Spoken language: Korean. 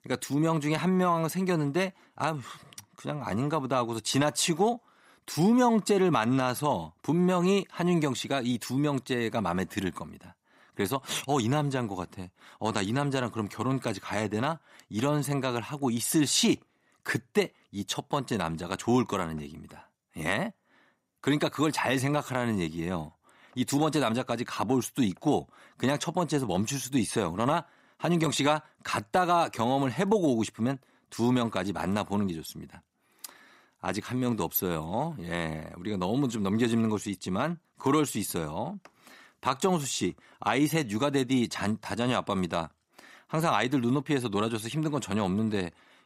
두명 중에 한명은 생겼는데 아 그냥 아닌가 보다 하고서 지나치고 두 명째를 만나서 분명히 한윤경 씨가 이두 명째가 마음에 들을 겁니다. 그래서 어이 남자인 것 같아. 어나이 남자랑 그럼 결혼까지 가야 되나 이런 생각을 하고 있을 시 그때 이첫 번째 남자가 좋을 거라는 얘기입니다. 예. 그러니까 그걸 잘 생각하라는 얘기예요. 이두 번째 남자까지 가볼 수도 있고 그냥 첫 번째에서 멈출 수도 있어요. 그러나 한윤경 씨가 갔다가 경험을 해 보고 오고 싶으면 두 명까지 만나 보는 게 좋습니다. 아직 한 명도 없어요. 예. 우리가 너무 좀 넘겨 짚는걸수 있지만 그럴 수 있어요. 박정수 씨. 아이셋 육아대디 다자녀 아빠입니다. 항상 아이들 눈높이에서 놀아줘서 힘든 건 전혀 없는데